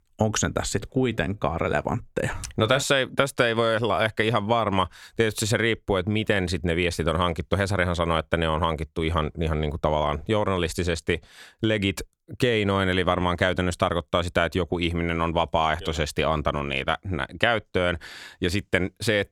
onko sen tässä sitten kuitenkaan relevantteja. No tästä ei, tästä ei voi olla ehkä ihan varma. Tietysti se riippuu, että miten sitten ne viestit on hankittu. Hesarihan sanoi, että ne on hankittu ihan, ihan niin kuin tavallaan journalistisesti legit keinoin, eli varmaan käytännössä tarkoittaa sitä, että joku ihminen on vapaaehtoisesti antanut niitä käyttöön. Ja sitten se,